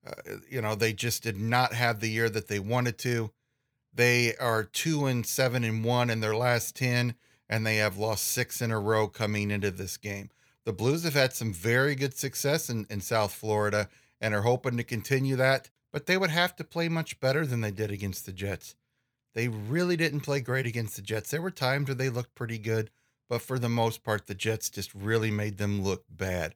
uh, you know they just did not have the year that they wanted to they are two and seven and one in their last ten and they have lost six in a row coming into this game the Blues have had some very good success in, in South Florida and are hoping to continue that, but they would have to play much better than they did against the Jets. They really didn't play great against the Jets. They were timed where they looked pretty good, but for the most part, the Jets just really made them look bad.